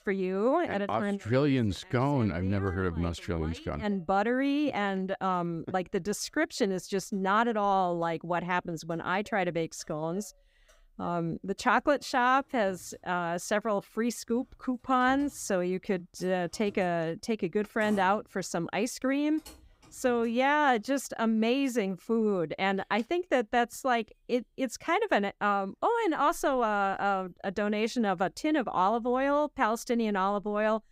for you. At a an Australian restaurant. scone. I've They're never heard of like an Australian light scone. Light and buttery. And um, like the description is just not at all like what happens when I try to bake scones. Um, the chocolate shop has uh, several free scoop coupons so you could uh, take a take a good friend out for some ice cream. So yeah, just amazing food and I think that that's like it, it's kind of an um, oh and also a, a, a donation of a tin of olive oil, Palestinian olive oil